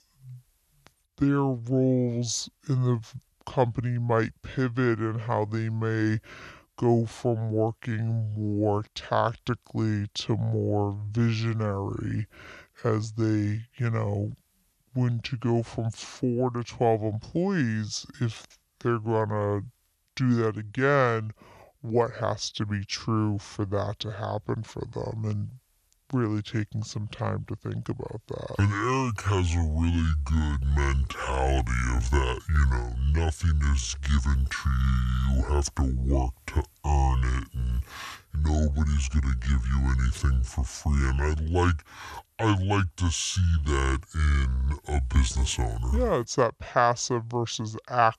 their roles in the company might pivot and how they may go from working more tactically to more visionary as they you know when to go from four to 12 employees if they're gonna do that again what has to be true for that to happen for them and really taking some time to think about that. And Eric has a really good mentality of that, you know, nothing is given to you. You have to work to earn it and nobody's going to give you anything for free and I like I like to see that in a business owner. Yeah, it's that passive versus